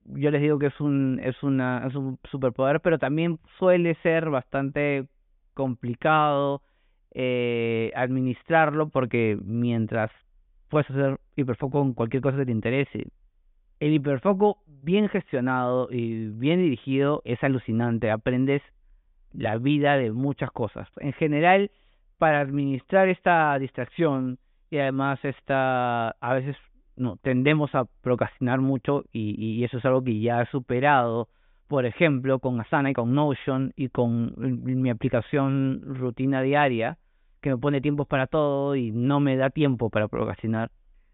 yo les digo que es un, es, una, es un superpoder, pero también suele ser bastante complicado eh, administrarlo porque mientras puedes hacer hiperfoco en cualquier cosa que te interese. El hiperfoco bien gestionado y bien dirigido es alucinante. Aprendes la vida de muchas cosas. En general, para administrar esta distracción y además esta a veces no, tendemos a procrastinar mucho y, y eso es algo que ya he superado, por ejemplo con Asana y con Notion y con mi aplicación rutina diaria que me pone tiempos para todo y no me da tiempo para procrastinar.